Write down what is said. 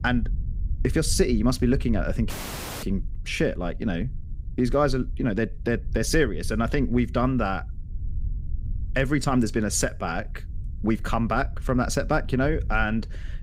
and if you're city you must be looking at it thinking shit like you know these guys are you know they're they're, they're serious and i think we've done that every time there's been a setback we've come back from that setback you know and